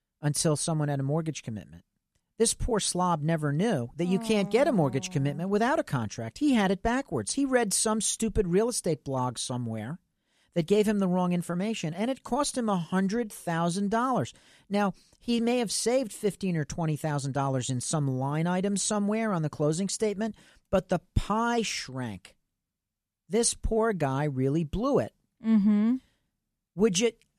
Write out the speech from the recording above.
until someone had a mortgage commitment this poor slob never knew that you can't get a mortgage commitment without a contract. He had it backwards. He read some stupid real estate blog somewhere that gave him the wrong information, and it cost him a hundred thousand dollars. Now he may have saved fifteen or twenty thousand dollars in some line item somewhere on the closing statement, but the pie shrank. This poor guy really blew it. Mm-hmm. Would you